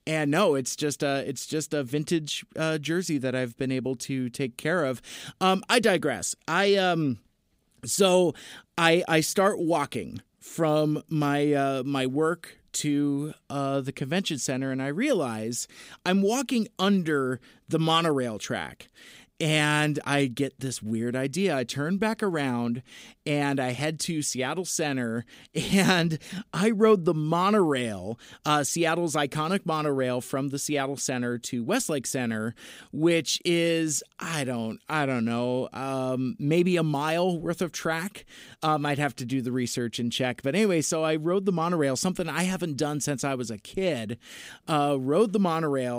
and no, it's just a it's just a vintage uh, jersey that I've been able to take care of. Um, I digress. I um, so I I start walking from my uh, my work to uh, the convention center, and I realize I'm walking under the monorail track. And I get this weird idea. I turn back around and I head to Seattle Center and I rode the monorail, uh, Seattle's iconic monorail from the Seattle Center to Westlake Center, which is, I don't I don't know, um, maybe a mile worth of track. Um, i might have to do the research and check. But anyway, so I rode the monorail, something I haven't done since I was a kid, uh, rode the